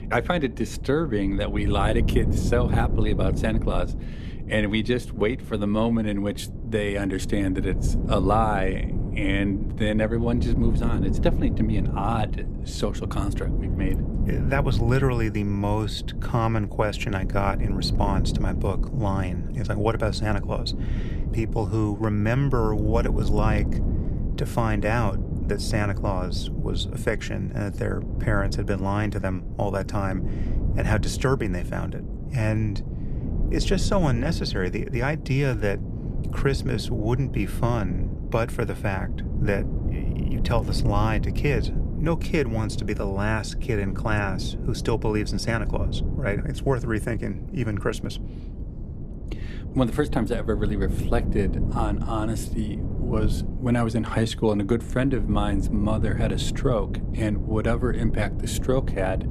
i find it disturbing that we lie to kids so happily about santa claus and we just wait for the moment in which they understand that it's a lie and then everyone just moves on it's definitely to me an odd social construct we've made that was literally the most common question i got in response to my book line it's like what about santa claus people who remember what it was like to find out that santa claus was a fiction and that their parents had been lying to them all that time and how disturbing they found it and it's just so unnecessary the, the idea that christmas wouldn't be fun but for the fact that you tell this lie to kids no kid wants to be the last kid in class who still believes in santa claus right it's worth rethinking even christmas one of the first times I ever really reflected on honesty was when I was in high school, and a good friend of mine's mother had a stroke. And whatever impact the stroke had,